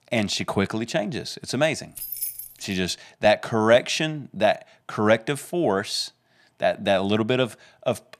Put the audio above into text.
and she quickly changes. It's amazing. She just that correction, that corrective force, that, that little bit of, of